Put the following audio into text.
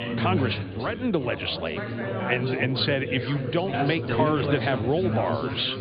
Congress threatened to legislate and and said if you don't make cars that have roll bars,